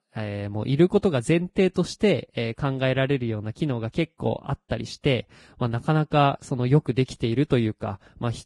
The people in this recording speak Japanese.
もういることが前提としてえ考えられるような機能が結構あったりしてまあなかなかそのよくできているというかまあ